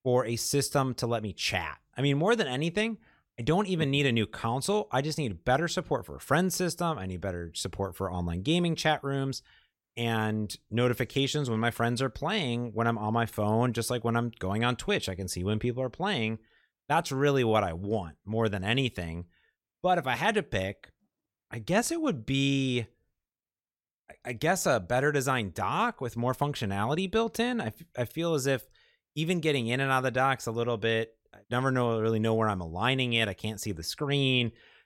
for a system to let me chat. I mean, more than anything, I don't even need a new console. I just need better support for a friend system. I need better support for online gaming chat rooms and notifications when my friends are playing when i'm on my phone just like when i'm going on twitch i can see when people are playing that's really what i want more than anything but if i had to pick i guess it would be i guess a better designed dock with more functionality built in I, f- I feel as if even getting in and out of the docks a little bit i never know, really know where i'm aligning it i can't see the screen